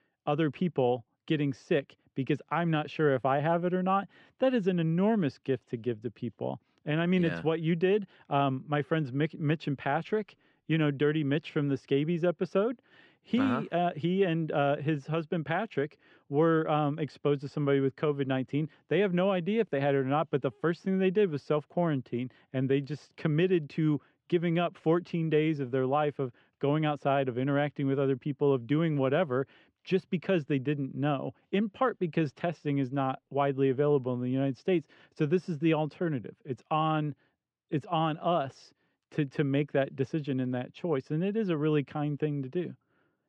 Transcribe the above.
other people getting sick because I'm not sure if I have it or not. That is an enormous gift to give to people. And I mean, yeah. it's what you did. Um, my friends Mick, Mitch and Patrick, you know, Dirty Mitch from the Scabies episode, he, uh-huh. uh, he and uh, his husband Patrick were um, exposed to somebody with COVID 19. They have no idea if they had it or not, but the first thing they did was self quarantine and they just committed to giving up 14 days of their life of going outside, of interacting with other people, of doing whatever just because they didn't know in part because testing is not widely available in the United States so this is the alternative it's on it's on us to to make that decision and that choice and it is a really kind thing to do